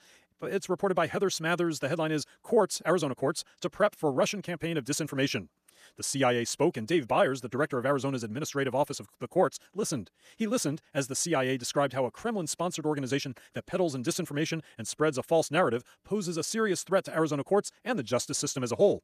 It's reported by Heather Smathers. The headline is Courts, Arizona Courts, to Prep for Russian Campaign of Disinformation. The CIA spoke, and Dave Byers, the director of Arizona's administrative office of the courts, listened. He listened as the CIA described how a Kremlin sponsored organization that peddles in disinformation and spreads a false narrative poses a serious threat to Arizona courts and the justice system as a whole,